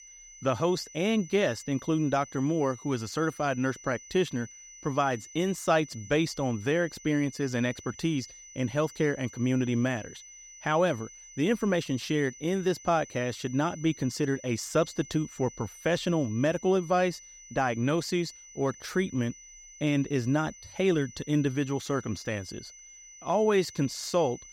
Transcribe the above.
the host and guest including dr moore who is a certified nurse practitioner provides insights based on their experiences and expertise in healthcare and community matters however the information shared in this podcast should not be considered a substitute for professional medical advice diagnosis or treatment and is not tailored to individual circumstances always consult